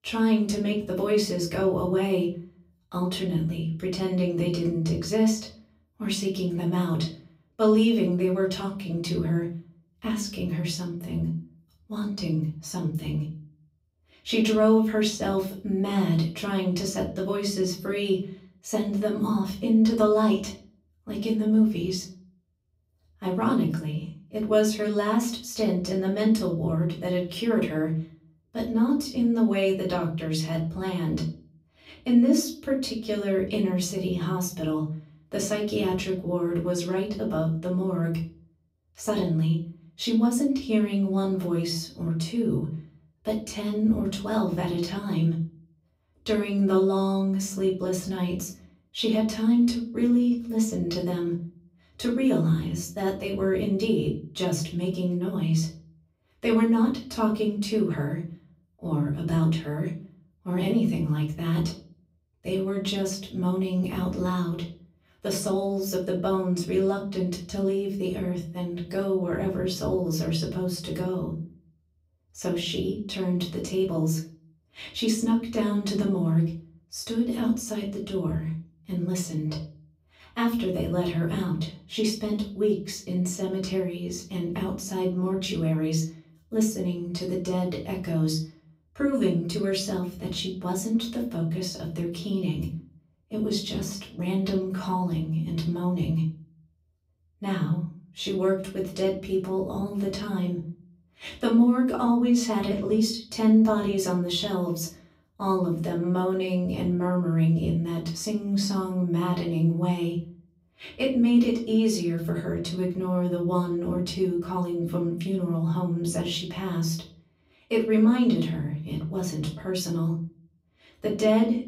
trying to make the voices go away, alternately pretending they didn't exist or seeking them out. Believing they were talking to her, asking her something, wanting something. She drove herself mad trying to set the voices free, send them off into the light, like in the movies. Ironically, it was her last stint in the mental ward that had cured her, but not in the way the doctors had planned. In this particular inner city hospital, the psychiatric ward was right above the morgue. Suddenly, she wasn't hearing one voice or two, but ten or twelve at a time. During the long, sleepless nights, she had time to really listen to them, to realize that they were indeed just making noise. They were not talking to her, or about her, or anything like that. They were just moaning out loud. The souls of the bones reluctant to leave the earth and go wherever souls are supposed to go. So she turned the tables. She snuck down to the morgue, stood outside the door, and listened. After they let her out, she spent weeks in cemeteries and outside mortuaries, listening to the dead echoes, proving to herself that she wasn't the focus of their keening. It was just random calling and moaning. Now she worked with dead people all the time. The morgue always had at least ten bodies on the shelves, all of them moaning and murmuring in that sing song, maddening way. It made it easier for her to ignore the one or two calling from funeral homes as she passed; it reminded her it wasn't personal. The dead